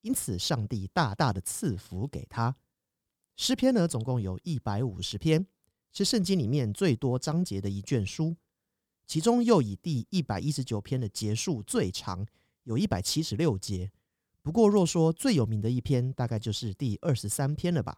因此上帝大大的赐福给他。诗篇呢，总共有一百五十篇，是圣经里面最多章节的一卷书。其中又以第一百一十九篇的结束最长，有一百七十六节。不过，若说最有名的一篇，大概就是第二十三篇了吧